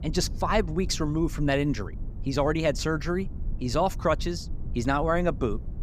and just five weeks removed from that injury, he's already had surgery, he's off crutches, he's not wearing a boot,